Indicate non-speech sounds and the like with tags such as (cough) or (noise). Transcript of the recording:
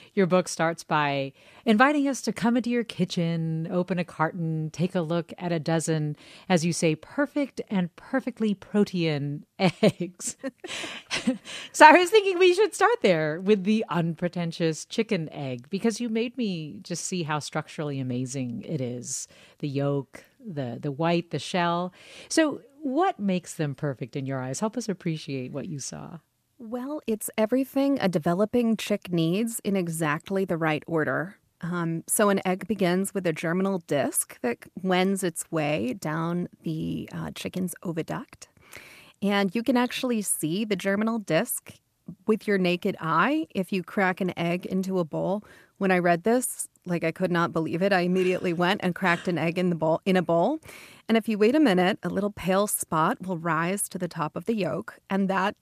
your book starts by inviting us to come into your kitchen open a carton take a look at a dozen as you say perfect and perfectly protean eggs (laughs) so i was thinking we should start there with the unpretentious chicken egg because you made me just see how structurally amazing it is the yolk the the white the shell so what makes them perfect in your eyes help us appreciate what you saw well, it's everything a developing chick needs in exactly the right order. Um, so, an egg begins with a germinal disc that wends its way down the uh, chicken's oviduct. And you can actually see the germinal disc with your naked eye if you crack an egg into a bowl. When I read this, like I could not believe it. I immediately went and cracked an egg in the bowl. In a bowl, and if you wait a minute, a little pale spot will rise to the top of the yolk, and that